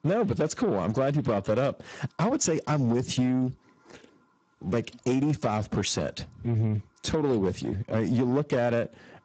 No, but that's cool. I'm glad you brought that up. I would say I'm with you like eighty five percent totally with you. Uh, you look at it,